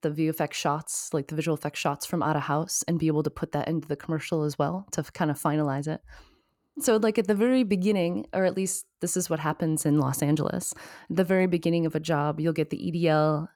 the VFX shots, like the visual effects shots from out of house, and be able to put that into the commercial as well to kind of finalize it. So, like at the very beginning, or at least this is what happens in Los Angeles, the very beginning of a job, you'll get the EDL